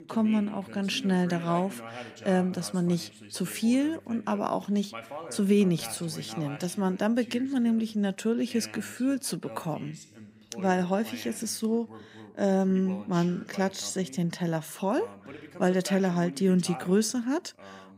kommt man auch ganz schnell darauf ähm, dass man nicht zu viel und aber auch nicht zu wenig zu sich nimmt dass man dann beginnt man nämlich ein natürliches Gefühl zu bekommen weil häufig ist es so ähm, man klatscht sich den Teller voll weil der Teller halt die und die Größe hat